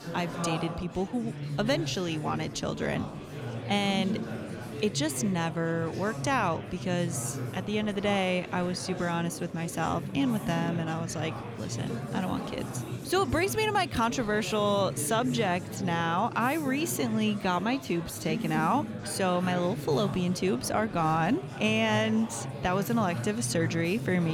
I've dated people who eventually wanted children. And it just never worked out because at the end of the day, I was super honest with myself and with them. And I was like, listen, I don't want kids. So it brings me to my controversial subject now. I recently got my tubes taken out. So my little fallopian tubes are gone. And that was an elective surgery for me.